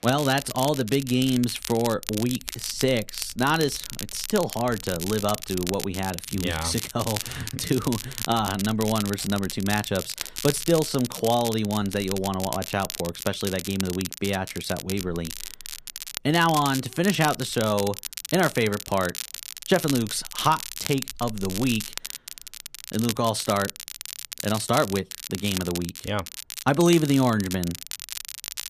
Well, that's all the big games for week six. Not as it's still hard to live up to what we had a few yeah. weeks ago to uh number one versus number two matchups, but still some quality ones that you'll want to watch out for, especially that game of the week, Beatrice at Waverly and now on to finish out the show in our favorite part, Jeff and Luke's Hot take of the week and Luke, I'll start, and I'll start with the game of the week, yeah, I believe in the Orangemen.